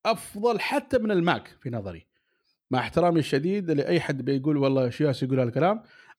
أفضل حتى من الماك في نظري مع احترامي الشديد لأي حد بيقول والله شياسي يقول هالكلام